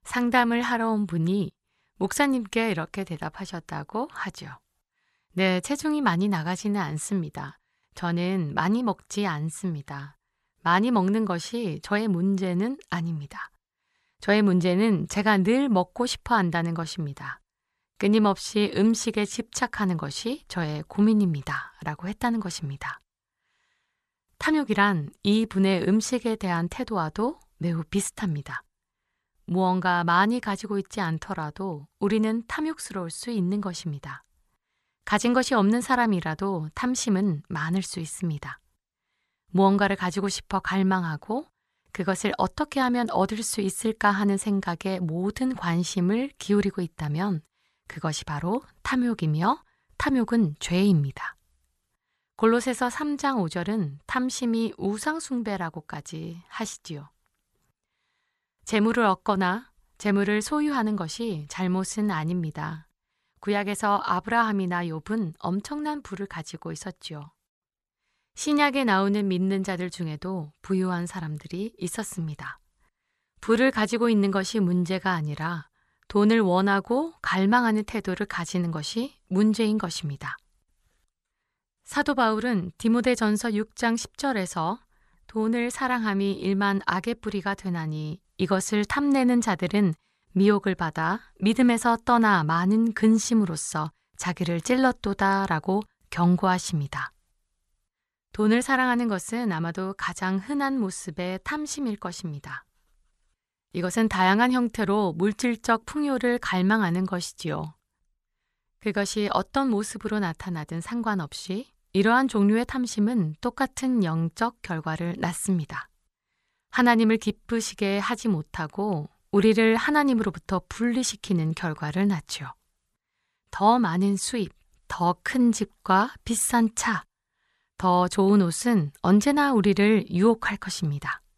상담을 하러 온 분이 목사님께 이렇게 대답하셨다고 하죠. 네, 체중이 많이 나가지는 않습니다. 저는 많이 먹지 않습니다. 많이 먹는 것이 저의 문제는 아닙니다. 저의 문제는 제가 늘 먹고 싶어 한다는 것입니다. 끊임없이 음식에 집착하는 것이 저의 고민입니다. 라고 했다는 것입니다. 탐욕이란 이분의 음식에 대한 태도와도 매우 비슷합니다. 무언가 많이 가지고 있지 않더라도 우리는 탐욕스러울 수 있는 것입니다. 가진 것이 없는 사람이라도 탐심은 많을 수 있습니다. 무언가를 가지고 싶어 갈망하고 그것을 어떻게 하면 얻을 수 있을까 하는 생각에 모든 관심을 기울이고 있다면 그것이 바로 탐욕이며 탐욕은 죄입니다. 골로새서 3장 5절은 탐심이 우상숭배라고까지 하시지요. 재물을 얻거나 재물을 소유하는 것이 잘못은 아닙니다. 구약에서 아브라함이나 욥은 엄청난 부를 가지고 있었지요. 신약에 나오는 믿는 자들 중에도 부유한 사람들이 있었습니다. 부를 가지고 있는 것이 문제가 아니라 돈을 원하고 갈망하는 태도를 가지는 것이 문제인 것입니다. 사도 바울은 디모데전서 6장 10절에서 돈을 사랑함이 일만 악의 뿌리가 되나니 이것을 탐내는 자들은 미혹을 받아 믿음에서 떠나 많은 근심으로써 자기를 찔렀도다라고 경고하십니다. 돈을 사랑하는 것은 아마도 가장 흔한 모습의 탐심일 것입니다. 이것은 다양한 형태로 물질적 풍요를 갈망하는 것이지요. 그것이 어떤 모습으로 나타나든 상관없이 이러한 종류의 탐심은 똑같은 영적 결과를 낳습니다. 하나님을 기쁘시게 하지 못하고 우리를 하나님으로부터 분리시키는 결과를 낳죠. 더 많은 수입, 더큰 집과 비싼 차, 더 좋은 옷은 언제나 우리를 유혹할 것입니다.